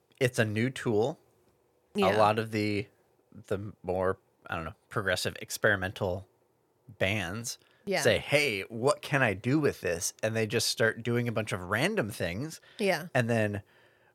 it's a new tool. Yeah. A lot of the the more I don't know progressive experimental bands yeah. say, hey, what can I do with this? And they just start doing a bunch of random things. Yeah, and then